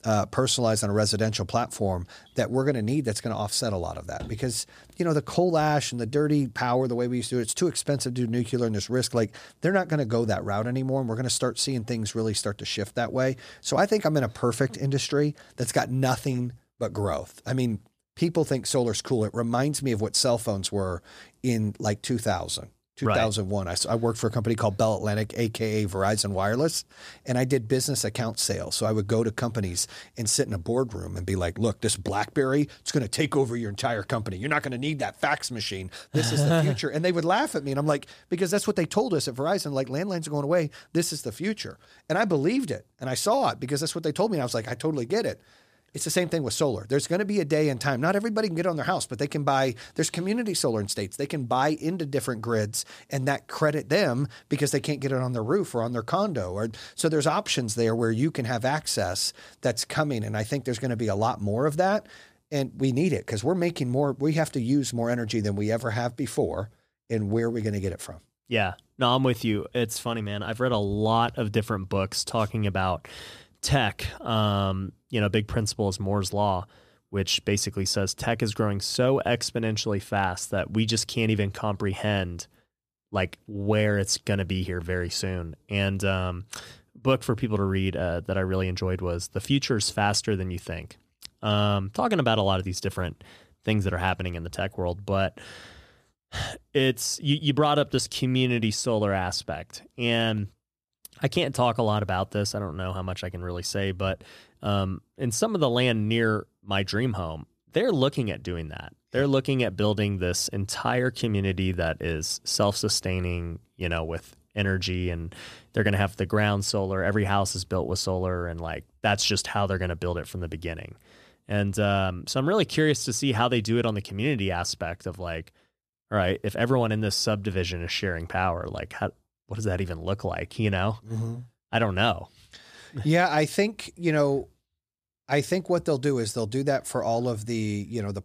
uh, personalized on a residential platform that we're gonna need that's gonna offset a lot of that because you know, the coal ash and the dirty power the way we used to do it, it's too expensive to do nuclear and there's risk. Like they're not gonna go that route anymore. And we're gonna start seeing things really start to shift that way. So I think I'm in a perfect industry that's got nothing but growth. I mean, People think solar's cool. It reminds me of what cell phones were in like 2000, 2001. Right. I, I worked for a company called Bell Atlantic, AKA Verizon Wireless, and I did business account sales. So I would go to companies and sit in a boardroom and be like, look, this BlackBerry, it's going to take over your entire company. You're not going to need that fax machine. This is the future. And they would laugh at me. And I'm like, because that's what they told us at Verizon, like landlines are going away. This is the future. And I believed it. And I saw it because that's what they told me. And I was like, I totally get it. It's the same thing with solar. There's going to be a day and time. Not everybody can get on their house, but they can buy. There's community solar in states. They can buy into different grids and that credit them because they can't get it on their roof or on their condo. Or so there's options there where you can have access that's coming. And I think there's going to be a lot more of that. And we need it because we're making more. We have to use more energy than we ever have before. And where are we going to get it from? Yeah, no, I'm with you. It's funny, man. I've read a lot of different books talking about. Tech, um, you know, big principle is Moore's law, which basically says tech is growing so exponentially fast that we just can't even comprehend like where it's gonna be here very soon. And um, book for people to read uh, that I really enjoyed was "The Future Is Faster Than You Think," um, talking about a lot of these different things that are happening in the tech world. But it's you, you brought up this community solar aspect and i can't talk a lot about this i don't know how much i can really say but um, in some of the land near my dream home they're looking at doing that they're looking at building this entire community that is self-sustaining you know with energy and they're going to have the ground solar every house is built with solar and like that's just how they're going to build it from the beginning and um, so i'm really curious to see how they do it on the community aspect of like all right if everyone in this subdivision is sharing power like how what does that even look like? You know, mm-hmm. I don't know. yeah, I think, you know, I think what they'll do is they'll do that for all of the, you know, the